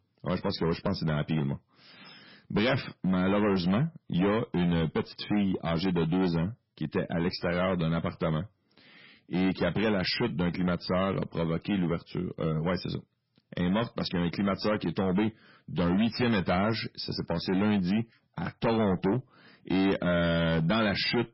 Ouais, je pense que ouais, je pense que c'est dans la moi. Bref, malheureusement, il y a une petite fille âgée de deux ans qui était à l'extérieur d'un appartement et qui, après la chute d'un climatiseur, a provoqué l'ouverture. Euh, oui, c'est ça. Elle est morte parce qu'il y a un climatiseur qui est tombé d'un huitième étage. Ça s'est passé lundi à Toronto. Et euh, dans la